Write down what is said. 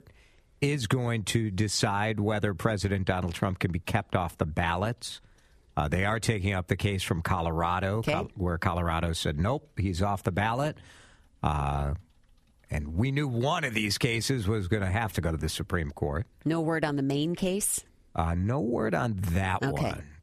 is going to decide whether president donald trump can be kept off the ballots. Uh, they are taking up the case from colorado, okay. col- where colorado said, nope, he's off the ballot. Uh, and we knew one of these cases was going to have to go to the supreme court. no word on the main case. Uh, no word on that okay. one.